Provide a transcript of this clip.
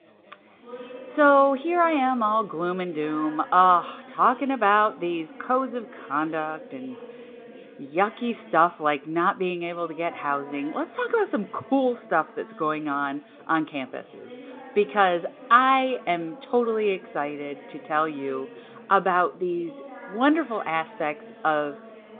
So, here I am all gloom and doom, ah, talking about these codes of conduct and yucky stuff like not being able to get housing. Let's talk about some cool stuff that's going on on campuses. Because I am totally excited to tell you about these wonderful aspects of